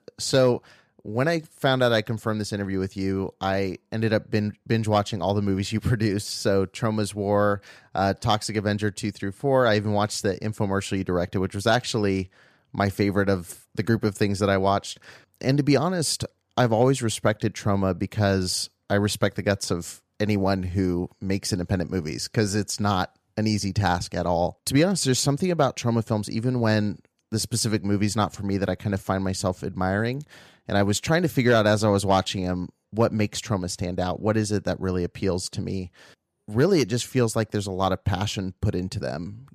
So when i found out i confirmed this interview with you, i ended up binge-watching all the movies you produced. so trauma's war, uh, toxic avenger 2 through 4, i even watched the infomercial you directed, which was actually my favorite of the group of things that i watched. and to be honest, i've always respected trauma because i respect the guts of anyone who makes independent movies, because it's not an easy task at all. to be honest, there's something about trauma films, even when the specific movie's not for me, that i kind of find myself admiring. And I was trying to figure out as I was watching him what makes trauma stand out. What is it that really appeals to me? Really, it just feels like there's a lot of passion put into them.